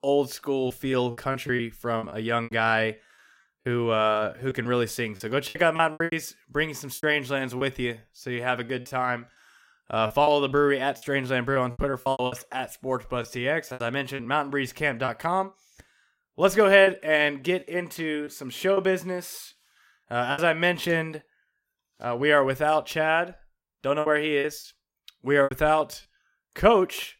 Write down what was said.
old school feel country from a young guy who uh who can really sing. So go check out Mountain Breeze, bringing some strange lands with you, so you have a good time. Uh, follow the brewery at Strangeland Brew on Twitter. Follow us at SportsBuzzTX. As I mentioned, MountainBreezeCamp.com. Let's go ahead and get into some show business. Uh, as I mentioned, uh, we are without Chad. Don't know where he is. We are without Coach.